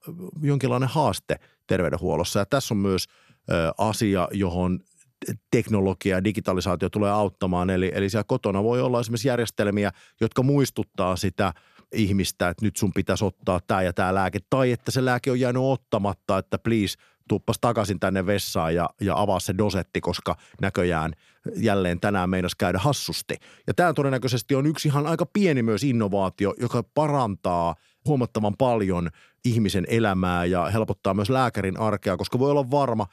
jonkinlainen haaste terveydenhuollossa. Ja tässä on myös asia, johon teknologia ja digitalisaatio tulee auttamaan. Eli siellä kotona voi olla esimerkiksi järjestelmiä, jotka muistuttaa sitä – ihmistä, että nyt sun pitäisi ottaa tämä ja tämä lääke, tai että se lääke on jäänyt ottamatta, että please, tuuppas takaisin tänne vessaan ja, ja avaa se dosetti, koska näköjään jälleen tänään meidän käydä hassusti. Ja tämä todennäköisesti on yksi ihan aika pieni myös innovaatio, joka parantaa huomattavan paljon ihmisen elämää ja helpottaa myös lääkärin arkea, koska voi olla varma,